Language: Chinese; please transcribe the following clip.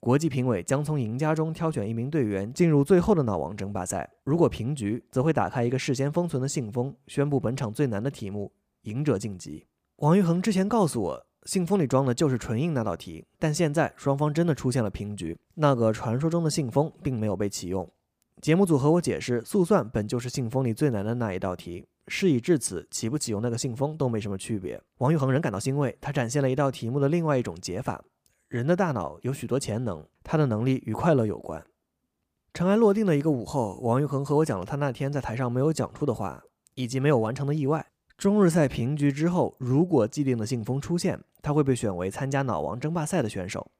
国际评委将从赢家中挑选一名队员进入最后的脑王争霸赛。如果平局，则会打开一个事先封存的信封，宣布本场最难的题目，赢者晋级。王昱珩之前告诉我，信封里装的就是唇印那道题，但现在双方真的出现了平局，那个传说中的信封并没有被启用。节目组和我解释，速算本就是信封里最难的那一道题，事已至此，启不启用那个信封都没什么区别。王玉恒仍感到欣慰，他展现了一道题目的另外一种解法。人的大脑有许多潜能，他的能力与快乐有关。尘埃落定的一个午后，王玉恒和我讲了他那天在台上没有讲出的话，以及没有完成的意外。中日赛平局之后，如果既定的信封出现，他会被选为参加脑王争霸赛的选手